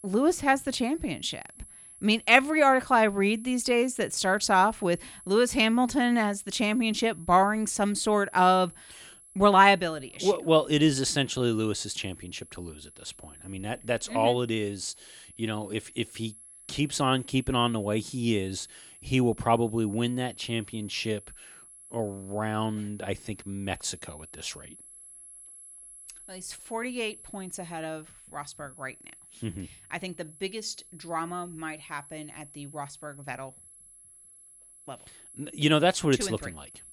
Lewis has the championship. I mean, every article I read these days that starts off with Lewis Hamilton as the championship, barring some sort of reliability issue. Well, well it is essentially Lewis's championship to lose at this point. I mean that, that's mm-hmm. all it is. You know, if if he keeps on keeping on the way he is. He will probably win that championship around, I think, Mexico at this rate. Well, he's 48 points ahead of Rosberg right now. Mm-hmm. I think the biggest drama might happen at the Rosberg Vettel level. You know, that's what Two it's looking three. like.